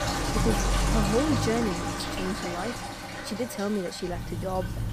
because her whole journey just changed her life. She did tell me that she left her job